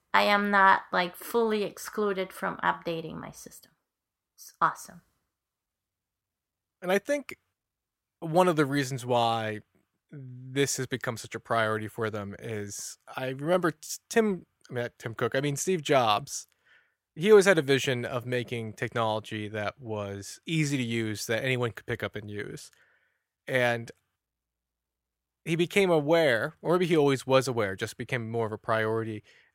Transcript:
i am not like fully excluded from updating my system it's awesome and i think one of the reasons why this has become such a priority for them is i remember tim tim cook i mean steve jobs he always had a vision of making technology that was easy to use that anyone could pick up and use and he became aware or maybe he always was aware just became more of a priority